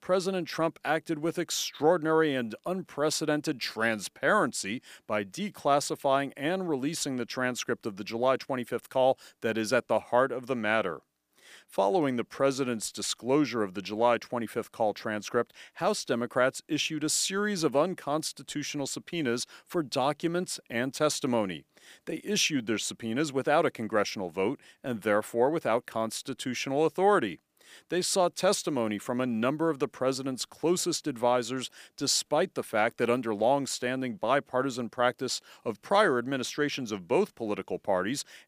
President Trump acted with extraordinary and unprecedented transparency by declassifying and releasing the transcript of the July twenty fifth call that is at the heart of the matter. Following the president's disclosure of the July 25th call transcript, House Democrats issued a series of unconstitutional subpoenas for documents and testimony. They issued their subpoenas without a congressional vote and therefore without constitutional authority. They sought testimony from a number of the President's closest advisers despite the fact that under long standing bipartisan practice of prior administrations of both political parties